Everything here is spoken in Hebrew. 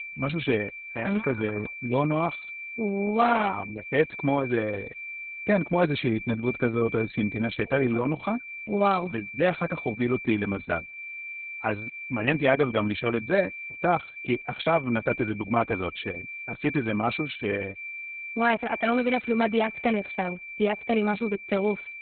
משהו שהיה לי אה. כזה לא נוח. וואו. לתת כמו איזה... כן, כמו איזושהי התנדבות כזאת או איזושהי נתינה שהייתה לי לא נוחה. וואו. וזה אחר כך הוביל אותי למזל. אז מעניין אותי, אגב, גם לשאול את זה, אותך, כי עכשיו נתת איזה דוגמה כזאת, שעשית איזה משהו ש... וואי, אתה, אתה לא מבין אפילו מה דייקת לי עכשיו. דייקת לי משהו בטירוף,